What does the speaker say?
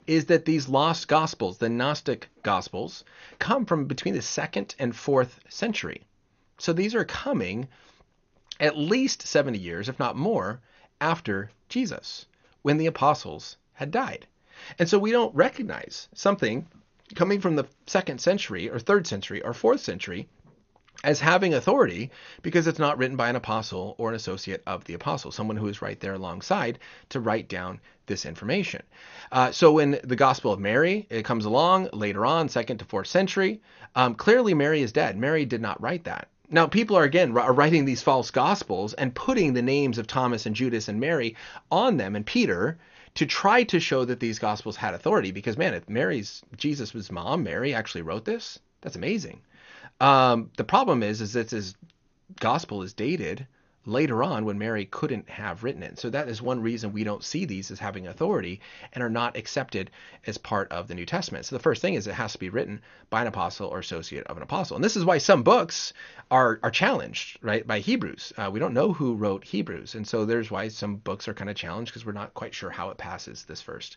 is that these lost gospels, the Gnostic gospels, come from between the second and fourth century. So these are coming at least 70 years, if not more, after Jesus, when the apostles had died. And so we don't recognize something coming from the second century or third century or fourth century as having authority because it's not written by an apostle or an associate of the apostle, someone who is right there alongside to write down this information. Uh, so when in the gospel of Mary, it comes along later on, second to fourth century, um, clearly Mary is dead. Mary did not write that. Now, people are, again, writing these false gospels and putting the names of Thomas and Judas and Mary on them and Peter to try to show that these gospels had authority because, man, if Mary's, Jesus' was mom, Mary actually wrote this. That's amazing. Um, the problem is, is that this gospel is dated later on when Mary couldn't have written it. So that is one reason we don't see these as having authority and are not accepted as part of the New Testament. So the first thing is it has to be written by an apostle or associate of an apostle, and this is why some books are are challenged, right? By Hebrews, uh, we don't know who wrote Hebrews, and so there's why some books are kind of challenged because we're not quite sure how it passes this first